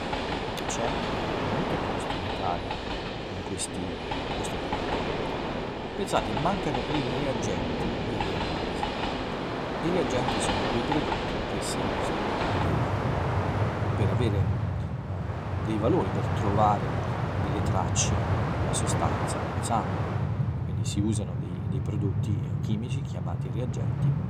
che c'è in molti posti in Italia in, questi, in questo periodo. Pensate, mancano i reagenti per le analisi. I reagenti sono quei prodotti che si usano per, eh, per avere eh, dei valori, per trovare delle tracce di una sostanza nel sangue. Quindi si usano dei, dei prodotti chimici chiamati reagenti